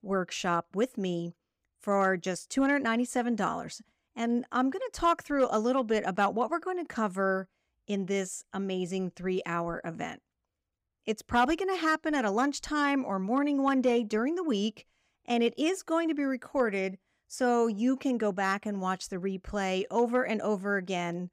workshop with me for just $297. And I'm gonna talk through a little bit about what we're gonna cover in this amazing three hour event. It's probably gonna happen at a lunchtime or morning one day during the week, and it is going to be recorded so you can go back and watch the replay over and over again.